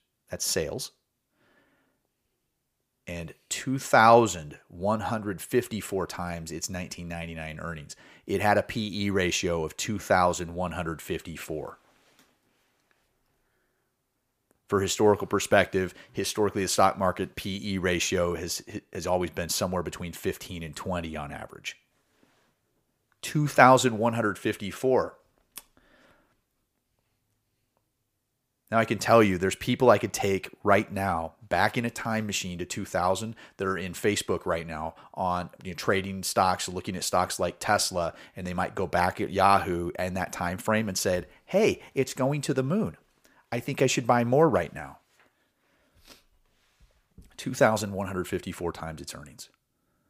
that's sales, and 2,154 times its 1999 earnings. It had a PE ratio of 2,154. For historical perspective, historically the stock market PE ratio has, has always been somewhere between 15 and 20 on average. 2,154. Now I can tell you, there's people I could take right now back in a time machine to 2000 that are in Facebook right now on you know, trading stocks, looking at stocks like Tesla, and they might go back at Yahoo and that time frame and said, "Hey, it's going to the moon. I think I should buy more right now." 2,154 times its earnings.